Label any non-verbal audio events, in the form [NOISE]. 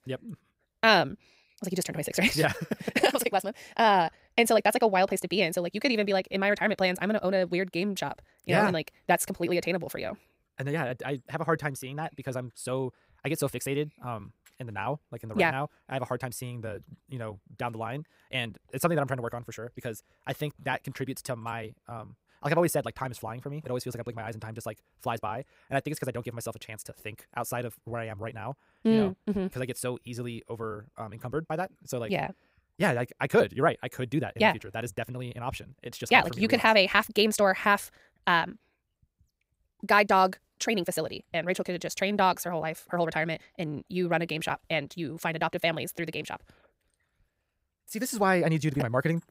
yep um i was like you just turned 26 right yeah [LAUGHS] [LAUGHS] i was like last month uh and so like that's like a wild place to be in so like you could even be like in my retirement plans i'm gonna own a weird game shop you yeah. know and like that's completely attainable for you and then, yeah i have a hard time seeing that because i'm so i get so fixated um in the now like in the right yeah. now i have a hard time seeing the you know down the line and it's something that i'm trying to work on for sure because I think that contributes to my, um, like I've always said, like time is flying for me. It always feels like I blink my eyes and time just like flies by. And I think it's because I don't give myself a chance to think outside of where I am right now, you mm. know, because mm-hmm. I get so easily over um, encumbered by that. So, like, yeah yeah like I could you're right I could do that in yeah. the future that is definitely an option. it's just yeah hard like for me you to could realize. have a half game store half um, guide dog training facility and Rachel could just train dogs her whole life her whole retirement and you run a game shop and you find adoptive families through the game shop. see this is why I need you to be my marketing